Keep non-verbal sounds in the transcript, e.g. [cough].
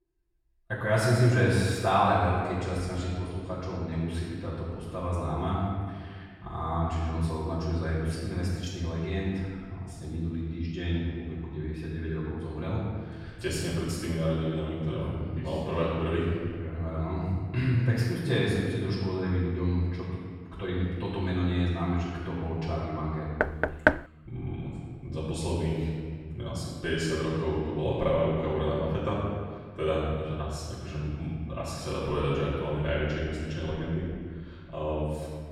ako ja si myslím, že stále veľkej časti našich poslucháčov nemusí byť táto postava známa. A, čiže on sa označuje za jednu z investičných legend. Vlastne minulý týždeň vo veku 99 rokov zomrel. Tesne pred tými narodeninami, ktoré by mal prvého prvý. Prvýho, [kým] tak skúste, skúste trošku ozrejmiť ľuďom, čo to, ktorým toto meno nie je známe, že kto bol Charlie Munger. Mm, za posledných asi 50 rokov to bola pravá ruka Urena Buffetta. Teda, asi, akože, asi sa dá povedať, že aktuálne najväčšej investičné legendy. A v